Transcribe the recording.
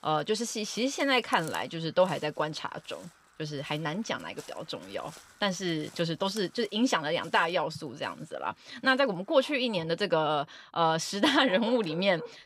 呃，就是其其实现在看来，就是都还在观察中，就是还难讲哪一个比较重要。但是就是都是就是影响了两大要素这样子啦。那在我们过去一年的这个呃十大人物里面